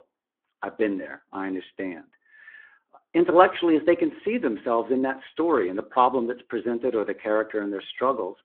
I've been there. I understand intellectually, as they can see themselves in that story and the problem that's presented, or the character and their struggles.